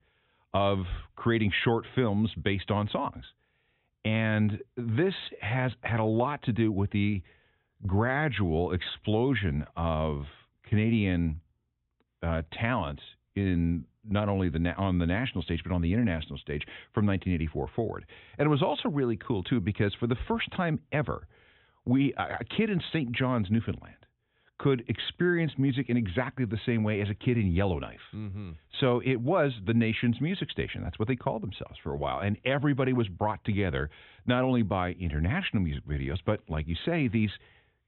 of creating short films based on songs. And this has had a lot to do with the gradual explosion of Canadian uh, talent in not only the na- on the national stage but on the international stage from 1984 forward and it was also really cool too because for the first time ever we a kid in St. John's Newfoundland could experience music in exactly the same way as a kid in Yellowknife mm-hmm. so it was the nation's music station that's what they called themselves for a while and everybody was brought together not only by international music videos but like you say these